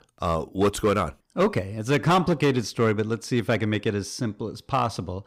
uh, what's going on okay it's a complicated story but let's see if i can make it as simple as possible